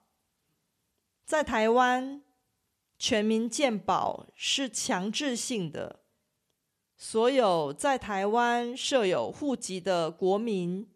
，在台湾。全民健保是强制性的，所有在台湾设有户籍的国民